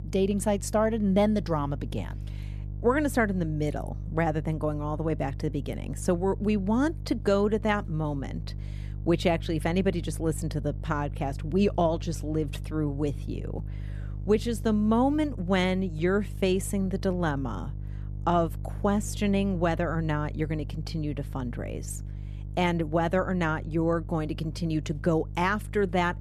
dating site started, and then the drama began. We're going to start in the middle rather than going all the way back to the beginning. So, we're, we want to go to that moment, which actually, if anybody just listened to the podcast, we all just lived through with you, which is the moment when you're facing the dilemma of questioning whether or not you're going to continue to fundraise and whether or not you're going to continue to go after that